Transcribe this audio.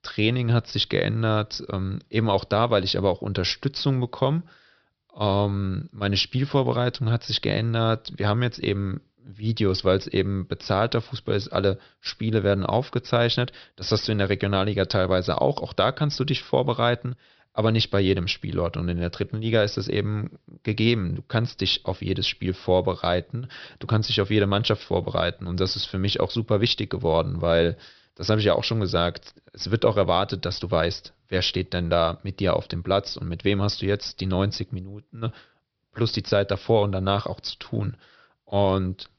Training hat sich geändert, eben auch da, weil ich aber auch Unterstützung bekomme. Meine Spielvorbereitung hat sich geändert. Wir haben jetzt eben Videos, weil es eben bezahlter Fußball ist, alle Spiele werden aufgezeichnet. Das hast du in der Regionalliga teilweise auch, auch da kannst du dich vorbereiten, aber nicht bei jedem Spielort und in der dritten Liga ist es eben gegeben. Du kannst dich auf jedes Spiel vorbereiten, du kannst dich auf jede Mannschaft vorbereiten und das ist für mich auch super wichtig geworden, weil das habe ich ja auch schon gesagt, es wird auch erwartet, dass du weißt, wer steht denn da mit dir auf dem Platz und mit wem hast du jetzt die 90 Minuten plus die Zeit davor und danach auch zu tun. Und